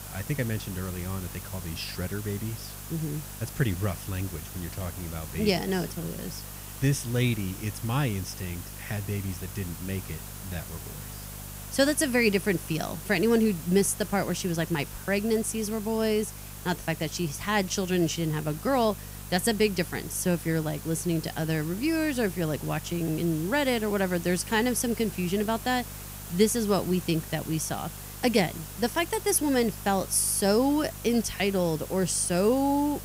I think I mentioned early on that they call these shredder babies. Mm-hmm. That's pretty rough language when you're talking about babies. Yeah, no, it totally is. This lady, it's my instinct, had babies that didn't make it that were boys. So that's a very different feel. For anyone who missed the part where she was like my pregnancies were boys, not the fact that she's had children and she didn't have a girl. That's a big difference. So if you're like listening to other reviewers or if you're like watching in Reddit or whatever, there's kind of some confusion about that. This is what we think that we saw. Again, the fact that this woman felt so entitled or so